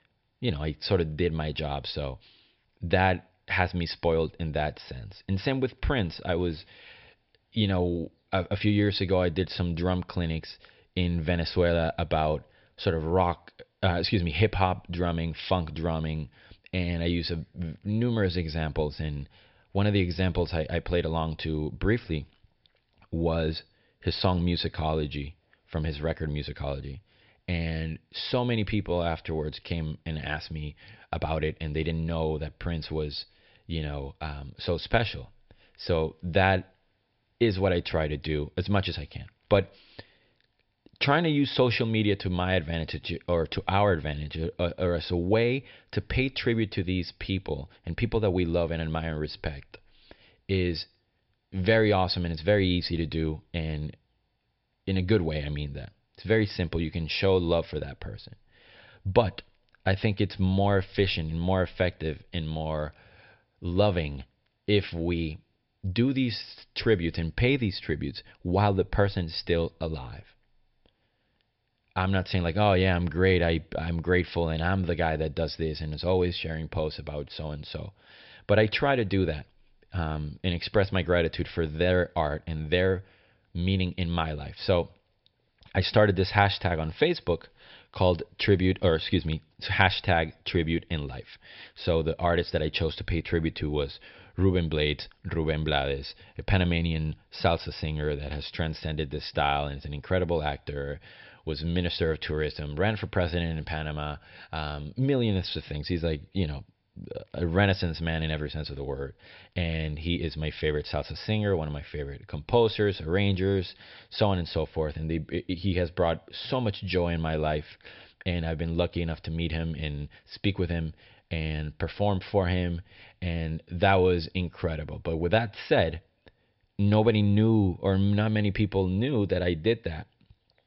you know, I sort of did my job. So that has me spoiled in that sense. And same with Prince. I was, you know, a, a few years ago, I did some drum clinics in Venezuela about sort of rock, uh, excuse me, hip hop drumming, funk drumming. And I use a, numerous examples in one of the examples I, I played along to briefly was his song musicology from his record musicology and so many people afterwards came and asked me about it and they didn't know that prince was you know um, so special so that is what i try to do as much as i can but trying to use social media to my advantage or to, or to our advantage or, or as a way to pay tribute to these people and people that we love and admire and respect is very awesome and it's very easy to do and in a good way i mean that it's very simple you can show love for that person but i think it's more efficient and more effective and more loving if we do these tributes and pay these tributes while the person is still alive I'm not saying like, oh yeah, I'm great. I, I'm i grateful and I'm the guy that does this and is always sharing posts about so and so. But I try to do that um, and express my gratitude for their art and their meaning in my life. So I started this hashtag on Facebook called tribute, or excuse me, hashtag tribute in life. So the artist that I chose to pay tribute to was Ruben Blades, Ruben Blades, a Panamanian salsa singer that has transcended this style and is an incredible actor, was Minister of Tourism, ran for president in Panama, um, millions of things. He's like, you know, a Renaissance man in every sense of the word. And he is my favorite salsa singer, one of my favorite composers, arrangers, so on and so forth. And he has brought so much joy in my life. And I've been lucky enough to meet him and speak with him. And performed for him, and that was incredible. but with that said, nobody knew or not many people knew that I did that